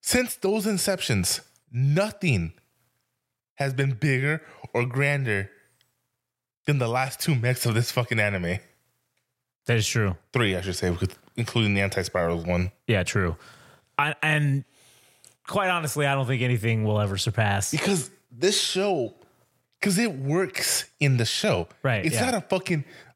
Since those inceptions, nothing has been bigger or grander than the last two mechs of this fucking anime. That is true. Three, I should say, including the anti spirals one. Yeah, true. I, and quite honestly, I don't think anything will ever surpass. Because this show, because it works in the show. Right. It's yeah. not a fucking